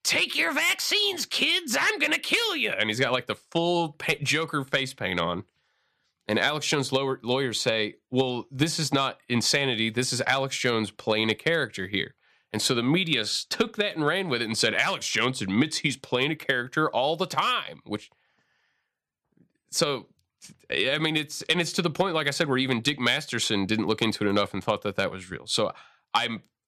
Take your vaccines, kids. I'm going to kill you. And he's got like the full Joker face paint on. And Alex Jones lawyers say, Well, this is not insanity. This is Alex Jones playing a character here. And so the media took that and ran with it and said, Alex Jones admits he's playing a character all the time. Which, so, I mean, it's, and it's to the point, like I said, where even Dick Masterson didn't look into it enough and thought that that was real. So I'm,